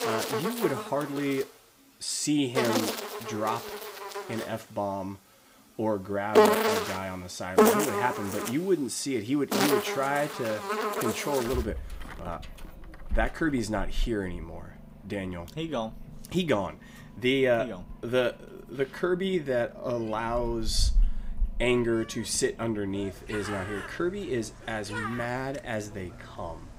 you would hardly see him drop an F bomb or grab a, a guy on the sideline. It would happen, but you wouldn't see it. He would he would try to control a little bit. Uh that Kirby's not here anymore, Daniel. He gone. He gone. The uh, he gone. the the Kirby that allows anger to sit underneath is not here. Kirby is as mad as they come.